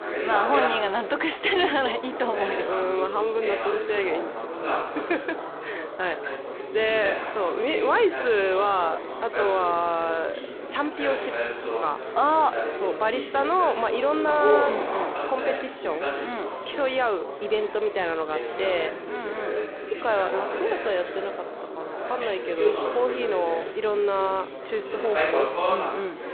まあ本人が納得してるならいいと思うよ。うんまあ、半分納得していい,いんですよ 、はい、でそうワイスはあとはチャンピオンシップとかあそうバリスタの、まあ、いろんなコンペティション、うんうん、競い合うイベントみたいなのがあって。うんうん今回ははラテアートはやって分か,か,かんないけどコーヒーのいろんな抽出方法、うんうん